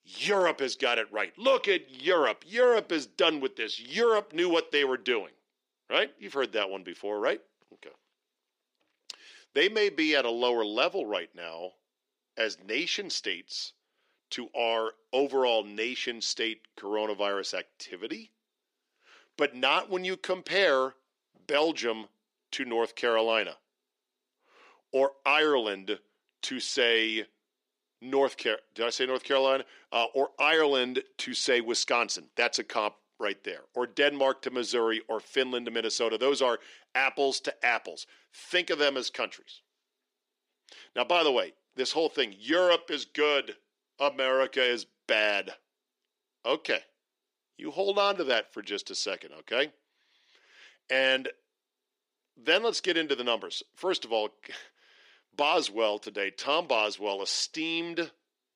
Europe has got it right. Look at Europe. Europe is done with this. Europe knew what they were doing, right? You've heard that one before, right? Okay. They may be at a lower level right now as nation states to our overall nation state coronavirus activity, but not when you compare Belgium to North Carolina or Ireland to, say, North Carolina, did I say North Carolina? Uh, or Ireland to say Wisconsin. That's a comp right there. Or Denmark to Missouri or Finland to Minnesota. Those are apples to apples. Think of them as countries. Now, by the way, this whole thing, Europe is good, America is bad. Okay. You hold on to that for just a second, okay? And then let's get into the numbers. First of all, Boswell today, Tom Boswell, esteemed